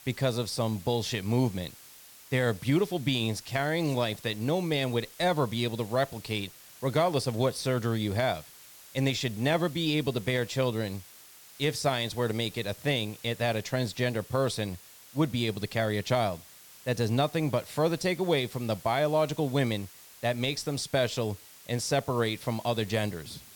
because of some bullshit movement. They are beautiful beings carrying life that no man would ever be able to replicate, regardless of what surgery you have. And they should never be able to bear children. If science were to make it a thing, it, that a transgender person would be able to carry a child. That does nothing but further take away from the biological women that makes them special and separate from other genders.